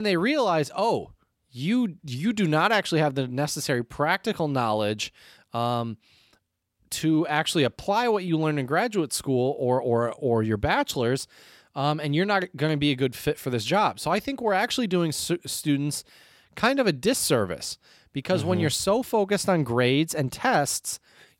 they realize oh, you you do not actually have the necessary practical knowledge um, to actually apply what you learned in graduate school or or or your bachelor's. Um, and you're not going to be a good fit for this job. So I think we're actually doing su- students kind of a disservice because mm-hmm. when you're so focused on grades and tests,